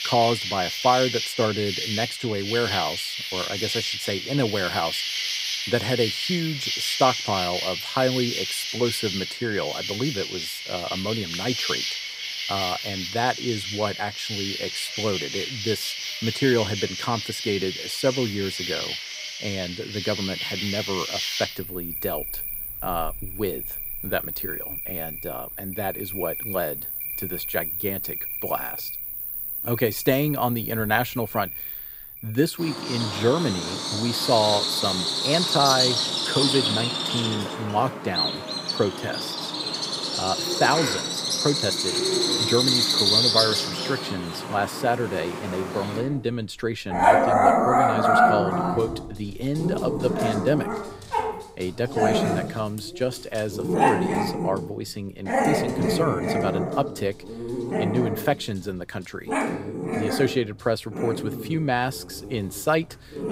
caused by a fire that started next to a warehouse, or I guess I should say, in a warehouse that had a huge stockpile of highly explosive material. I believe it was uh, ammonium nitrate. Uh, and that is what actually exploded. It, this material had been confiscated several years ago, and the government had never effectively dealt uh, with that material. And uh, and that is what led to this gigantic blast. Okay, staying on the international front, this week in Germany we saw some anti-COVID nineteen lockdown protests. Uh, thousands protested germany's coronavirus restrictions last saturday in a berlin demonstration marking what organizers called quote the end of the pandemic a declaration that comes just as authorities are voicing increasing concerns about an uptick in new infections in the country. the associated press reports with few masks in sight